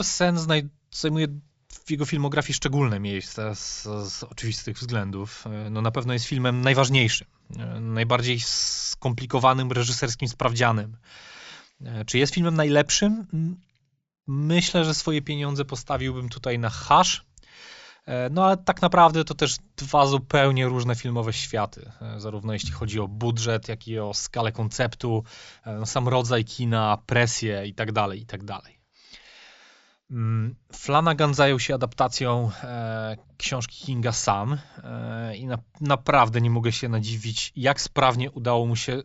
Sen zajmuje. W jego filmografii szczególne miejsce z, z oczywistych względów. No, na pewno jest filmem najważniejszym, najbardziej skomplikowanym, reżyserskim, sprawdzianym. Czy jest filmem najlepszym? Myślę, że swoje pieniądze postawiłbym tutaj na hasz. No ale tak naprawdę to też dwa zupełnie różne filmowe światy. Zarówno jeśli chodzi o budżet, jak i o skalę konceptu, no, sam rodzaj kina, presję i tak dalej, i tak dalej. Flana zajął się adaptacją e, książki Kinga Sam e, i na, naprawdę nie mogę się nadziwić, jak sprawnie udało mu się